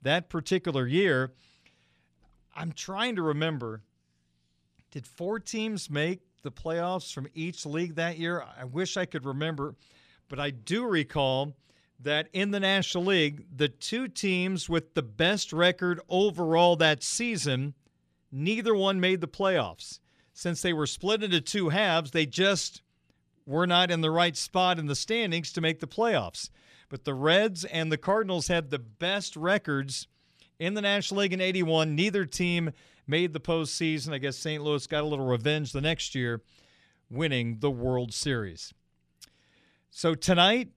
that particular year. I'm trying to remember did four teams make the playoffs from each league that year? I wish I could remember, but I do recall that in the National League, the two teams with the best record overall that season, neither one made the playoffs. Since they were split into two halves, they just were not in the right spot in the standings to make the playoffs. But the Reds and the Cardinals had the best records in the National League in '81. Neither team made the postseason. I guess St. Louis got a little revenge the next year, winning the World Series. So, tonight,